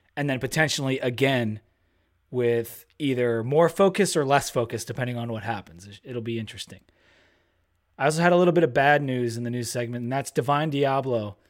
and then potentially again with either more focus or less focus depending on what happens it'll be interesting i also had a little bit of bad news in the news segment and that's divine diablo